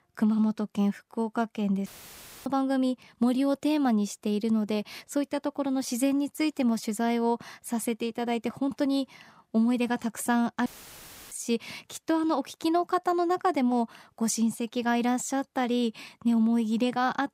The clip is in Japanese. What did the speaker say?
熊本県福岡県での番組森をテーマにしているのでそういったところの自然についても取材をさせていただいて本当に思い出がたくさんあすし、きっとあのお聞きの方の中でもご親戚がいらっしゃったり、ね、思い入れがあ